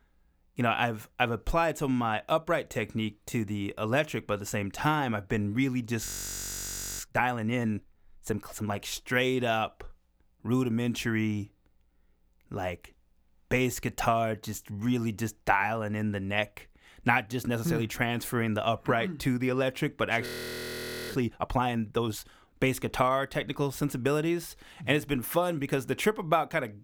you know, I've I've applied some of my upright technique to the electric, but at the same time, I've been really just dialing in some, some like straight up rudimentary, like bass guitar, just really just dialing in the neck, not just necessarily transferring the upright to the electric, but sure. actually applying those bass guitar technical sensibilities. And it's been fun because the trip about kind of